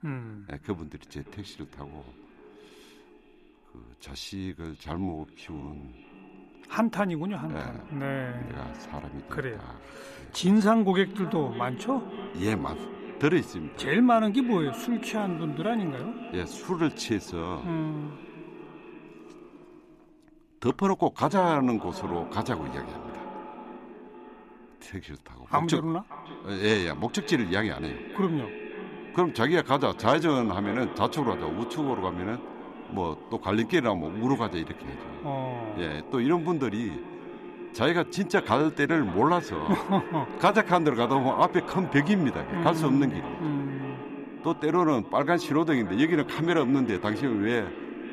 음. 그분들이 제 택시를 타고 그 자식을 잘못 키운 한 탄이군요 한 탄. 네, 네. 내가 사람이 됐니다 예. 진상 고객들도 많죠? 예, 많 들어 있습니다. 제일 많은 게 뭐예요? 술 취한 분들 아닌가요? 예, 술을 취해서 음. 덮어놓고 가자는 곳으로 가자고 이야기합니다. 택시를 타고. 로나 목적, 예, 예, 목적지를 이야기 안 해요. 그럼요. 그럼 자기가 가자, 좌회전하면은 좌측으로 가자, 우측으로 가면은. 뭐, 또, 갈림길이나뭐 우로 가자, 이렇게 하죠. 오. 예, 또, 이런 분들이 자기가 진짜 갈 때를 몰라서, 가자, 가들데를 가다 보 앞에 큰 벽입니다. 음. 갈수 없는 길입니다. 음. 또, 때로는 빨간 신호등인데, 여기는 카메라 없는데, 당신은